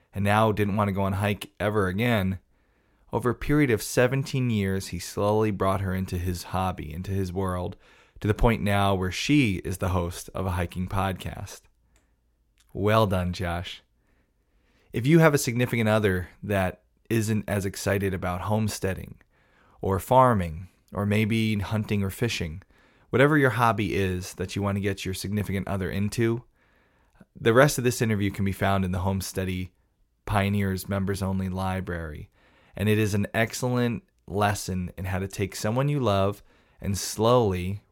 and now didn't want to go on hike ever again. Over a period of 17 years, he slowly brought her into his hobby, into his world, to the point now where she is the host of a hiking podcast. Well done, Josh. If you have a significant other that isn't as excited about homesteading or farming or maybe hunting or fishing, whatever your hobby is that you want to get your significant other into. The rest of this interview can be found in the Homesteady Pioneers Members Only Library. And it is an excellent lesson in how to take someone you love and slowly,